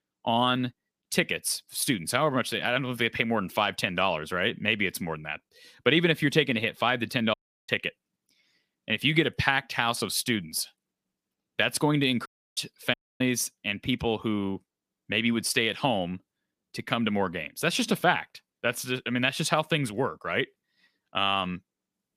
on, Tickets, students, however much they I don't know if they pay more than five, ten dollars, right? Maybe it's more than that. But even if you're taking a hit, five to ten dollars ticket. And if you get a packed house of students, that's going to encourage families and people who maybe would stay at home to come to more games. That's just a fact. That's just I mean, that's just how things work, right? Um